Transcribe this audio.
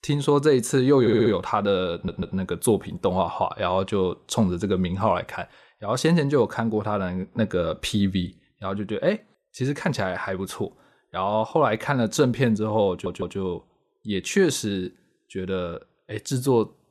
听说这一次又有他的那个作品动画画，然后就冲着这个名号来看。然后先前就有看过他的那个 PV，然后就觉得哎，其实看起来还不错。然后后来看了正片之后，就也确实觉得哎、欸，制作